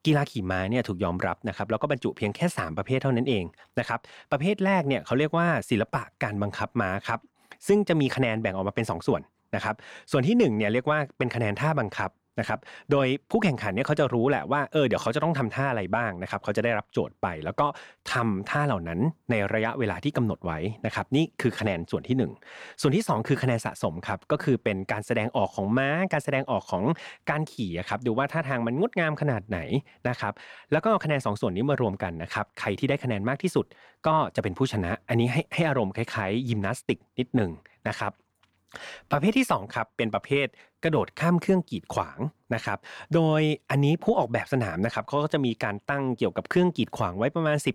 กีฬาขี่ม้าเนี่ยถูกยอมรับนะครับแล้วก็บรรจุเพียงแค่3าประเภทเท่านั้นเองนะครับประเภทแรกเนี่ยเขาเรียกว่าศิลปะการบังคับม้าครัซึ่งจะมีคะแนนแบ่งออกมาเป็น2ส,ส่วนนะครับส่วนที่1เนี่ยเรียกว่าเป็นคะแนนท่าบังคับนะครับโดยผู้แข่งขันเนี่ยเขาจะรู้แหละว่าเออเดี๋ยวเขาจะต้องทําท่าอะไรบ้างนะครับเขาจะได้รับโจทย์ไปแล้วก็ทําท่าเหล่านั้นในระยะเวลาที่กําหนดไว้นะครับนี่คือคะแนนส่วนที่1ส่วนที่2คือคะแนนสะสมครับก็คือเป็นการแสดงออกของม้าการแสดงออกของการขี่ครับดูว่าท่าทางมันงดงามขนาดไหนนะครับแล้วก็คะแนน2ส่วนนี้มารวมกันนะครับใครที่ได้คะแนนมากที่สุดก็จะเป็นผู้ชนะอันนี้ให้อารมณ์คล้ายๆยยิมนาสติกนิดหนึ่งนะครับประเภทที่2ครับเป็นประเภทกระโดดข้ามเครื่องกีดขวางนะครับโดยอันนี้ผู้ออกแบบสนามนะครับเขาก็จะมีการตั้งเกี่ยวกับเครื่องกีดขวางไว้ประมา